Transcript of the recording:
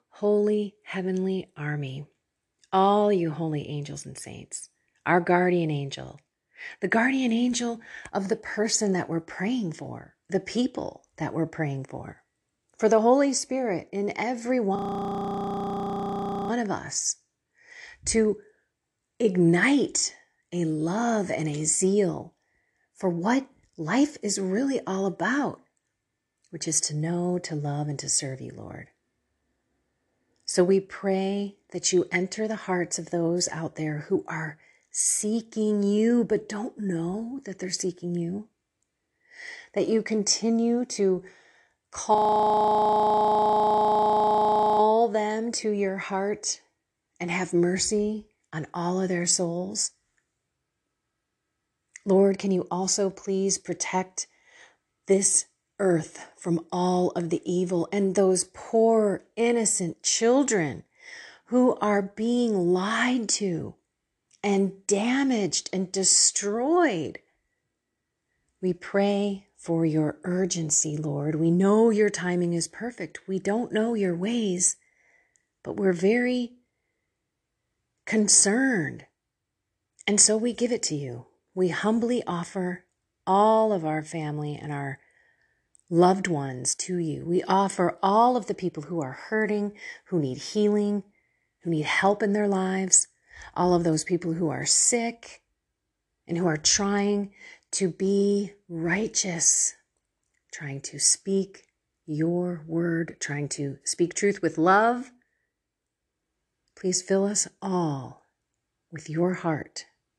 holy heavenly army, all you holy angels and saints, our guardian angel, the guardian angel of the person that we're praying for, the people that we're praying for, for the Holy Spirit in every one of us to ignite a love and a zeal for what. Life is really all about, which is to know, to love, and to serve you, Lord. So we pray that you enter the hearts of those out there who are seeking you but don't know that they're seeking you. That you continue to call them to your heart and have mercy on all of their souls. Lord, can you also please protect this? Earth from all of the evil and those poor innocent children who are being lied to and damaged and destroyed. We pray for your urgency, Lord. We know your timing is perfect. We don't know your ways, but we're very concerned. And so we give it to you. We humbly offer all of our family and our Loved ones to you. We offer all of the people who are hurting, who need healing, who need help in their lives, all of those people who are sick and who are trying to be righteous, trying to speak your word, trying to speak truth with love. Please fill us all with your heart,